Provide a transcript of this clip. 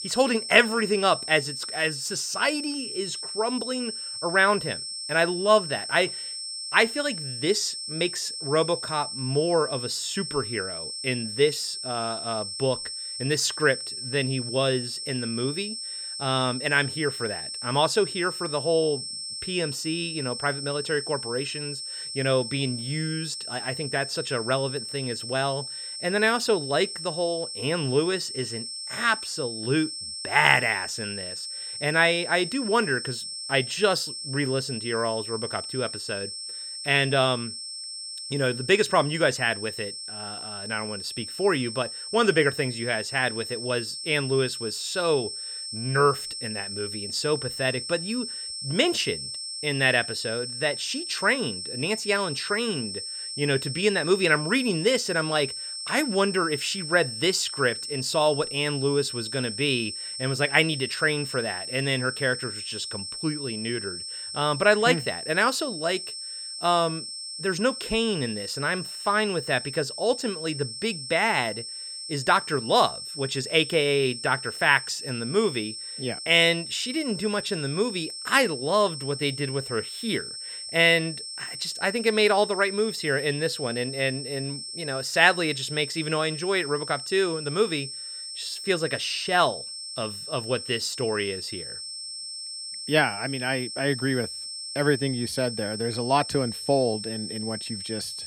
he's holding everything up as it's as society is crumbling around him and i love that i I feel like this makes Robocop more of a superhero in this uh, uh, book, in this script, than he was in the movie. Um, and I'm here for that. I'm also here for the whole PMC, you know, private military corporations, you know, being used. I, I think that's such a relevant thing as well. And then I also like the whole Anne Lewis is an absolute badass in this. And I, I do wonder, because. I just re-listened to your all's Robocop two episode, and um, you know the biggest problem you guys had with it, uh, and I don't want to speak for you, but one of the bigger things you guys had with it was Anne Lewis was so nerfed in that movie and so pathetic. But you mentioned in that episode that she trained nancy allen trained you know to be in that movie and i'm reading this and i'm like i wonder if she read this script and saw what anne lewis was going to be and was like i need to train for that and then her character was just completely neutered um, but i like mm. that and i also like um, there's no cane in this and i'm fine with that because ultimately the big bad is Doctor Love, which is A.K.A. Doctor Fax in the movie, yeah, and she didn't do much in the movie. I loved what they did with her here, and I just I think it made all the right moves here in this one. And and and you know, sadly, it just makes even though I enjoy it, Robocop Two in the movie just feels like a shell of of what this story is here. Yeah, I mean, I I agree with everything you said there. There's a lot to unfold in in what you've just